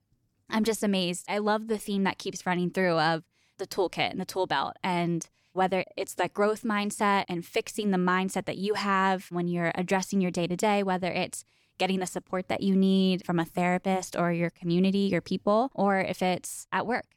I'm just amazed. I love the theme that keeps running through of the toolkit and the tool belt. And whether it's that growth mindset and fixing the mindset that you have when you're addressing your day to day, whether it's getting the support that you need from a therapist or your community, your people, or if it's at work.